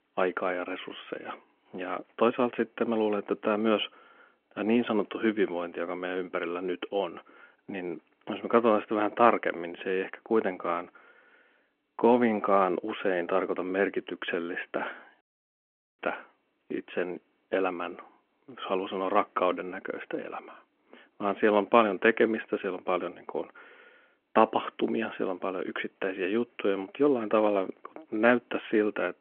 aikaa ja resursseja. Ja toisaalta sitten mä luulen, että tämä myös tämä niin sanottu hyvinvointi, joka meidän ympärillä nyt on, niin jos me katsotaan sitä vähän tarkemmin, niin se ei ehkä kuitenkaan kovinkaan usein tarkoita merkityksellistä jotenkin täyttä itsen elämän, jos haluaisin sanoa rakkauden näköistä elämää, vaan siellä on paljon tekemistä, siellä on paljon niinku... Tapahtumia. siellä on paljon yksittäisiä juttuja, mutta jollain tavalla näyttää siltä,